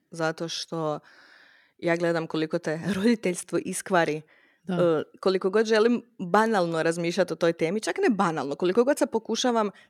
zato što ja gledam koliko te roditeljstvo iskvari. Uh, koliko god želim banalno razmišljati o toj temi, čak ne banalno. Koliko god se pokušavam